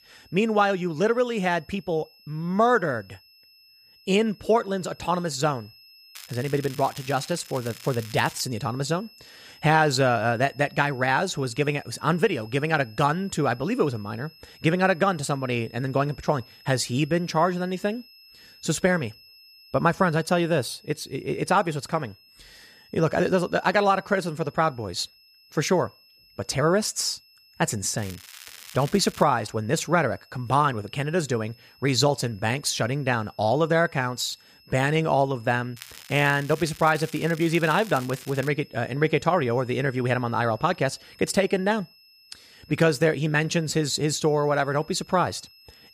Meanwhile, you literally had people murdered in Portland's autonomous zone. Has anybody been brought to justice for the for the deaths in the autonomous zone? Has uh, uh, that that guy Raz, who was giving it, was on video, giving out a gun to I believe it was a minor, giving out a gun to somebody, and then going and patrolling? Has he been charged with anything? So spare me. But my friends, I tell you this: it's it, it's obvious what's coming. Hey, look, I, I got a lot of criticism for the Proud Boys for sure, but terrorists. That's insane. Don't be surprised when this rhetoric, combined with what Canada's doing, results in banks shutting down all of their accounts, banning all of them. And don't be surprised if the interviews even I've done with, with Enrique, uh, Enrique Tarrio or the interview we had him on the IRL podcast gets taken down because there, he mentions his, his store or whatever. Don't be surprised.